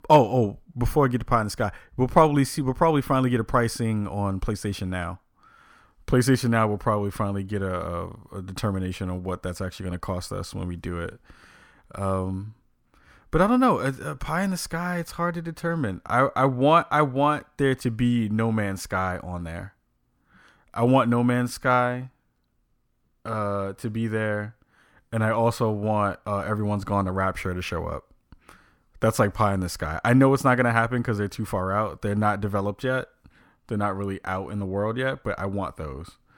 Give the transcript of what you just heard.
Oh, oh, before I get to pie in the sky, we'll probably see, we'll probably finally get a pricing on PlayStation now. PlayStation now will probably finally get a, a, a determination on what that's actually going to cost us when we do it, um, but I don't know. A, a pie in the sky—it's hard to determine. I, I want—I want there to be No Man's Sky on there. I want No Man's Sky uh, to be there, and I also want uh, everyone's Gone to Rapture to show up. That's like pie in the sky. I know it's not going to happen because they're too far out. They're not developed yet. They're not really out in the world yet, but I want those.